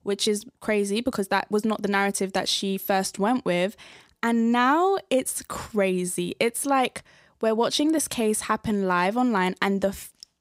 which is crazy because that was not the narrative that she first went with, and now it's crazy. It's like we're watching this case happen live online and the